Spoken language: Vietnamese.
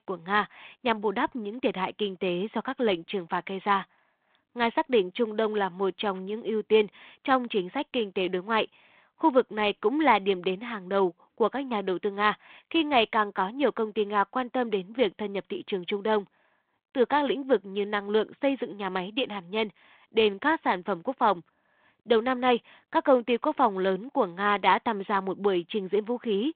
của Nga nhằm bù đắp những thiệt hại kinh tế do các lệnh trừng phạt gây ra. Nga xác định Trung Đông là một trong những ưu tiên trong chính sách kinh tế đối ngoại khu vực này cũng là điểm đến hàng đầu của các nhà đầu tư Nga khi ngày càng có nhiều công ty Nga quan tâm đến việc thân nhập thị trường Trung Đông. Từ các lĩnh vực như năng lượng xây dựng nhà máy điện hạt nhân đến các sản phẩm quốc phòng, Đầu năm nay, các công ty quốc phòng lớn của Nga đã tham gia một buổi trình diễn vũ khí